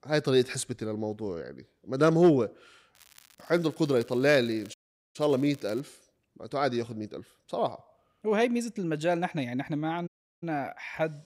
طريقه حسبتي للموضوع يعني ما دام هو عنده القدره يطلع لي ان شاء الله مئة الف ما عادي ياخذ مئة الف بصراحه هو هاي ميزه المجال نحن يعني نحن ما عندنا حد